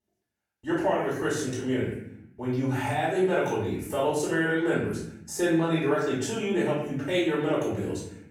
you're part of a Christian community. When you have a medical need, fellow Samaritan members send money directly to you to help you pay your medical bills.